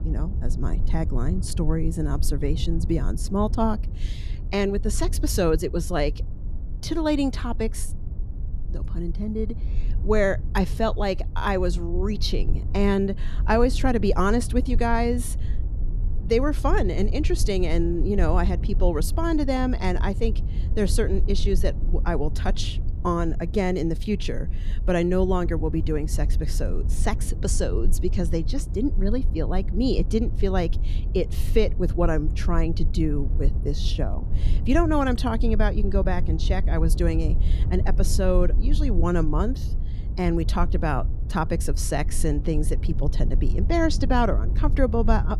you know, as my tagline, stories and observations beyond small talk. And with the sex episodes, it was like titillating topics, no pun intended, where I felt like I was reaching. And I always try to be honest with you guys they were fun and interesting. And you know, I had people respond to them. And I think there are certain issues that w- I will touch on again in the future. But I no longer will be doing sex episodes, sex episodes, because they just didn't really feel like me. It didn't feel like it fit with what I'm trying to do with this show. If you don't know what I'm talking about, you can go back and check. I was doing a an episode, usually one a month. And we talked about Topics of sex and things that people tend to be embarrassed about or uncomfortable about,